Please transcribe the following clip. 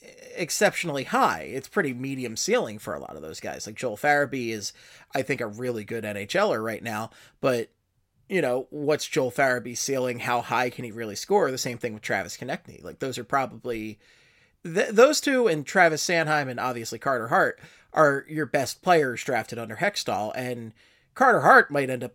exceptionally high it's pretty medium ceiling for a lot of those guys like Joel Farabee is i think a really good nhler right now but you know what's Joel Farabee's ceiling how high can he really score the same thing with Travis Konechny. like those are probably Th- those two and Travis Sandheim and obviously Carter Hart are your best players drafted under Hextall. And Carter Hart might end up